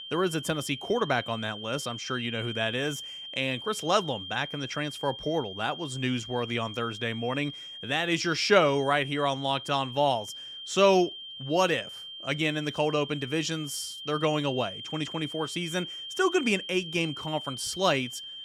There is a Tennessee quarterback on that list. I'm sure you know who that is. And Chris Ledlum back in the transfer portal. That was newsworthy on Thursday morning. That is your show right here on Locked On Vols. So what if? Again, in the cold open divisions, they're going away. 2024 season, still gonna be an eight game conference slate